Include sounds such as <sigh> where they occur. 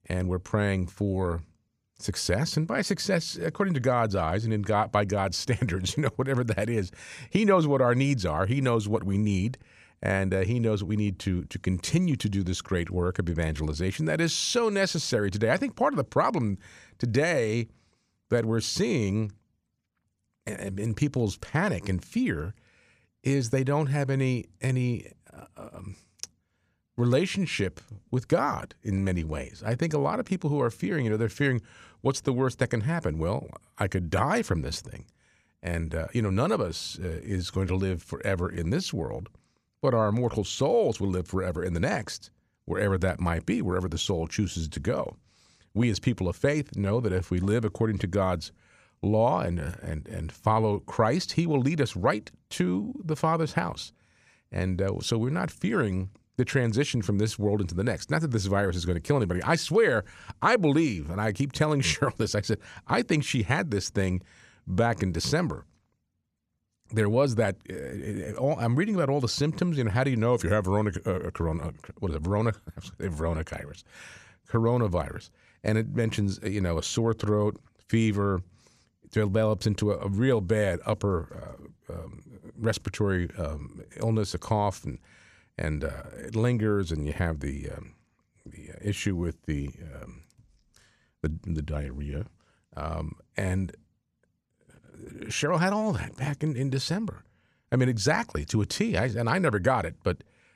And we're praying for success, and by success, according to God's eyes, and in God by God's standards, you know, whatever that is, He knows what our needs are. He knows what we need, and uh, He knows that we need to to continue to do this great work of evangelization. That is so necessary today. I think part of the problem today that we're seeing in people's panic and fear is they don't have any any. Uh, um, relationship with God in many ways. I think a lot of people who are fearing, you know, they're fearing what's the worst that can happen? Well, I could die from this thing. And uh, you know, none of us uh, is going to live forever in this world, but our mortal souls will live forever in the next, wherever that might be, wherever the soul chooses to go. We as people of faith know that if we live according to God's law and uh, and and follow Christ, he will lead us right to the Father's house. And uh, so we're not fearing the transition from this world into the next. Not that this virus is going to kill anybody. I swear, I believe, and I keep telling Cheryl this. I said, I think she had this thing back in December. There was that. It, it, all, I'm reading about all the symptoms. You know, how do you know if you have Verona, uh, corona? Uh, what is it? Veronica <laughs> virus, coronavirus. And it mentions you know a sore throat, fever, develops into a, a real bad upper uh, um, respiratory um, illness, a cough and. And uh, it lingers, and you have the um, the issue with the um, the, the diarrhea. Um, and Cheryl had all that back in, in December. I mean, exactly to a T. I, and I never got it. But